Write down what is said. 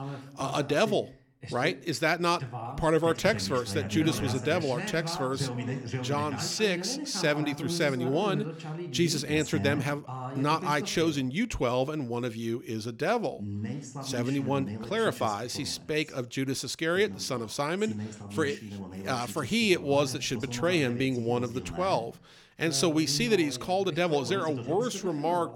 Uh, a devil, right? Is that not part of our text verse that Judas was a devil? Our text verse, John 6, 70 through 71. Jesus answered them, Have not I chosen you 12, and one of you is a devil? 71 clarifies, he spake of Judas Iscariot, the son of Simon, for, uh, for he it was that should betray him, being one of the 12. And so we see that he's called a devil. Is there a worse remark